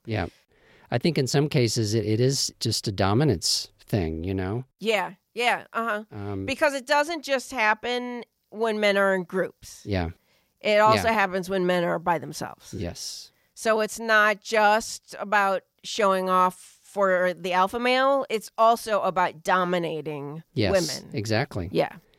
Yeah. I think in some cases it, it is just a dominance thing, you know? Yeah. Yeah, uh huh. Um, because it doesn't just happen when men are in groups. Yeah. It also yeah. happens when men are by themselves. Yes. So it's not just about showing off for the alpha male, it's also about dominating yes, women. Yes, exactly. Yeah.